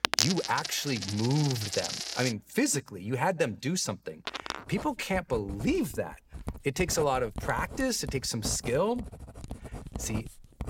You actually moved them. I mean, physically, you had them do something. People can't believe that. It takes a lot of practice. It takes some skill. See,